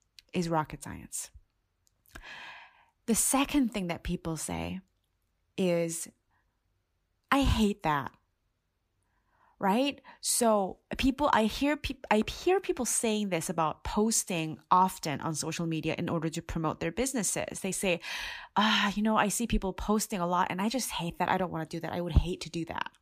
is rocket science the second thing that people say is I hate that. Right? So, people I hear pe- I hear people saying this about posting often on social media in order to promote their businesses. They say, "Ah, oh, you know, I see people posting a lot and I just hate that. I don't want to do that. I would hate to do that."